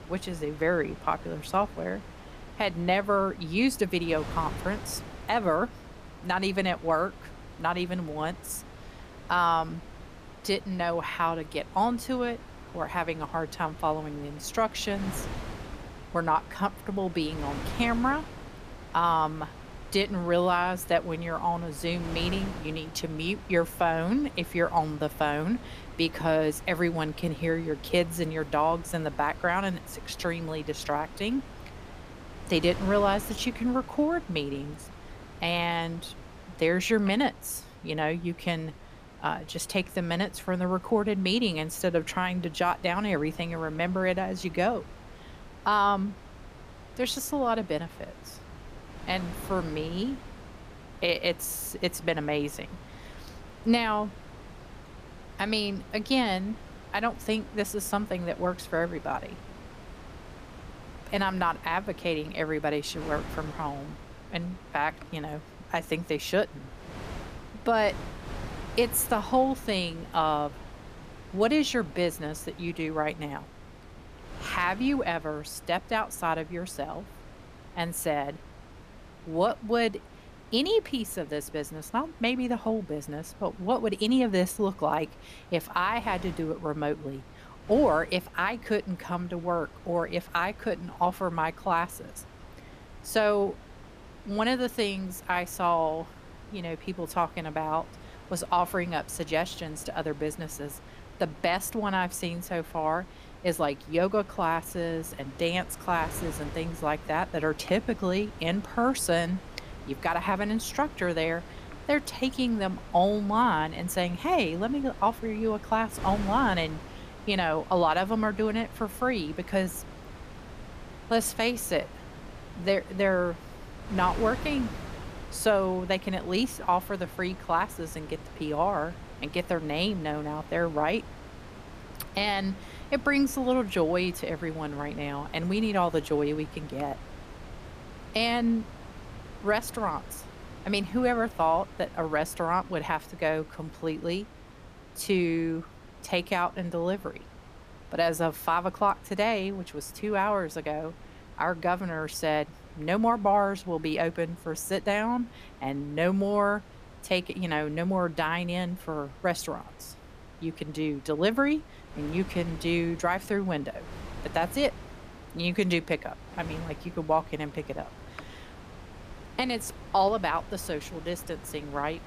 which is a very popular software, had never used a video conference ever, not even at work, not even once, um, didn't know how to get onto it, were having a hard time following the instructions, were not comfortable being on camera. Um, didn't realize that when you're on a Zoom meeting, you need to mute your phone if you're on the phone because everyone can hear your kids and your dogs in the background and it's extremely distracting. They didn't realize that you can record meetings and there's your minutes. You know, you can uh, just take the minutes from the recorded meeting instead of trying to jot down everything and remember it as you go. Um, there's just a lot of benefits and for me it, it's it's been amazing now i mean again i don't think this is something that works for everybody and i'm not advocating everybody should work from home in fact you know i think they shouldn't but it's the whole thing of what is your business that you do right now have you ever stepped outside of yourself and said what would any piece of this business, not maybe the whole business, but what would any of this look like if I had to do it remotely, or if I couldn't come to work, or if I couldn't offer my classes? So, one of the things I saw you know people talking about was offering up suggestions to other businesses the best one i've seen so far is like yoga classes and dance classes and things like that that are typically in person you've got to have an instructor there they're taking them online and saying hey let me offer you a class online and you know a lot of them are doing it for free because let's face it they're they're not working so, they can at least offer the free classes and get the PR and get their name known out there, right? And it brings a little joy to everyone right now. And we need all the joy we can get. And restaurants I mean, whoever thought that a restaurant would have to go completely to takeout and delivery? But as of five o'clock today, which was two hours ago our governor said no more bars will be open for sit down and no more take you know no more dine in for restaurants you can do delivery and you can do drive through window but that's it you can do pickup i mean like you could walk in and pick it up and it's all about the social distancing right